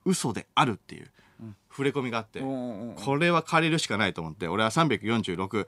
嘘である」っていう、うん、触れ込みがあって、うんうんうん、これは借りるしかないと思って俺は